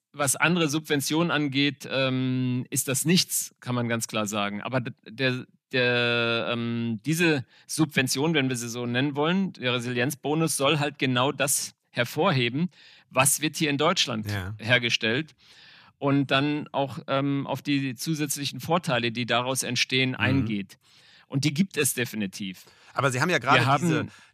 was andere Subventionen angeht, ist das nichts, kann man ganz klar sagen. Aber der, der, diese Subvention, wenn wir sie so nennen wollen, der Resilienzbonus soll halt genau das hervorheben, was wird hier in Deutschland ja. hergestellt. Und dann auch ähm, auf die zusätzlichen Vorteile, die daraus entstehen, mhm. eingeht. Und die gibt es definitiv. Aber Sie haben ja gerade haben, diese,